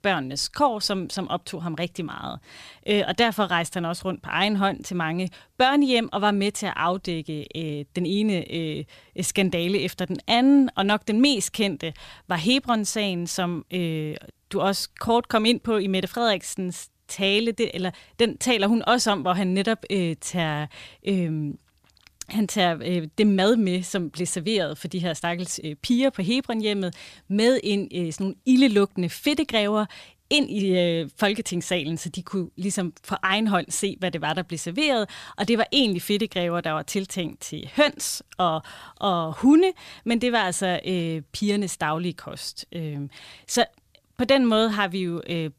børnenes kår, som, som optog ham rigtig meget. Øh, og derfor rejste han også rundt på egen hånd til mange børnehjem, og var med til at afdække øh, den ene øh, skandale efter den anden. Og nok den mest kendte var Hebron-sagen, som øh, du også kort kom ind på i Mette Frederiksen's tale, det, eller den taler hun også om, hvor han netop øh, tager, øh, han tager øh, det mad med, som blev serveret for de her stakkels øh, piger på hjemmet med en, øh, sådan nogle illelugtende fedtegræver ind i øh, folketingssalen, så de kunne ligesom på egen se, hvad det var, der blev serveret. Og det var egentlig fedtegrever der var tiltænkt til høns og, og hunde, men det var altså øh, pigernes daglige kost. Øh, så på den måde har vi jo øh,